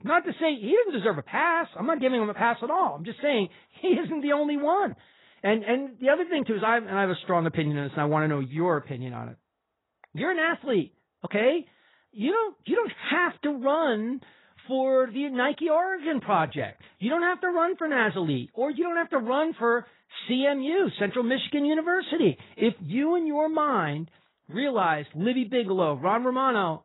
Not to say he doesn't deserve a pass. I'm not giving him a pass at all. I'm just saying he isn't the only one. And, and the other thing too is, I'm, and I have a strong opinion on this, and I want to know your opinion on it. You're an athlete, okay? You don't you don't have to run for the Nike Oregon Project. You don't have to run for NAS Elite or you don't have to run for CMU, Central Michigan University. If you, in your mind, realize libby bigelow ron romano